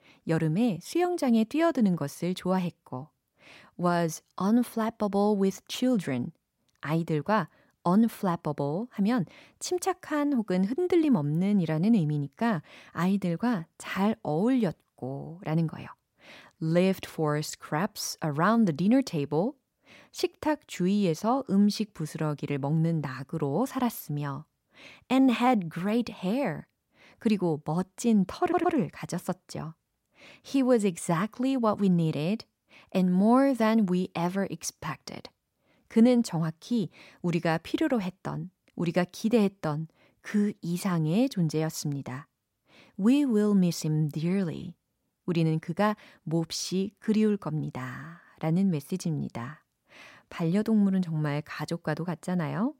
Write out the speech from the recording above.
여름에 수영장에 뛰어드는 것을 좋아했고 was unflappable with children 아이들과 unflappable 하면 침착한 혹은 흔들림 없는이라는 의미니까 아이들과 잘 어울렸고 라는 거예요. lived for scraps around the dinner table. 식탁 주위에서 음식 부스러기를 먹는 낙으로 살았으며 and had great hair. 그리고 멋진 털을 가졌었죠. He was exactly what we needed and more than we ever expected. 그는 정확히 우리가 필요로 했던, 우리가 기대했던 그 이상의 존재였습니다. We will miss him dearly. 우리는 그가 몹시 그리울 겁니다.라는 메시지입니다. 반려동물은 정말 가족과도 같잖아요.